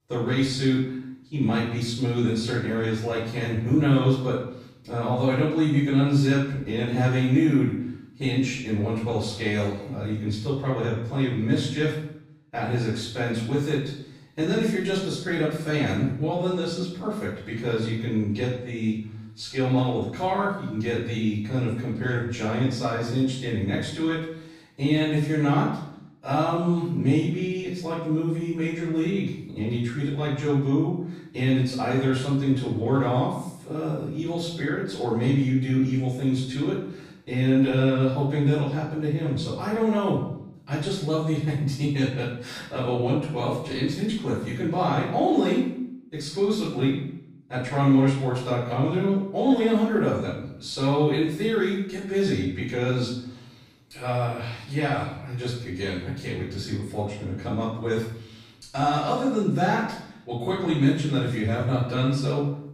the race suit, he might be smooth in certain areas like Ken, who knows, but uh, although I don't believe you can unzip and have a nude hinch in 112 scale uh, you can still probably have plenty of mischief at his expense with it and then if you're just a straight up fan well then this is perfect because you can get the scale model of the car you can get the kind of comparative giant size hinch standing next to it and if you're not um maybe it's like the movie major league and you treat it like joe boo and it's either something to ward off uh evil spirits or maybe you do evil things to it and uh hoping that'll happen to him so i don't know i just love the idea of a one twelfth james Hinchcliffe. you can buy only exclusively at torontomotorsports.com and there will only a hundred of them so in theory get busy because uh yeah i just again i can't wait to see what folks are going to come up with uh other than that we'll quickly mention that if you have not done so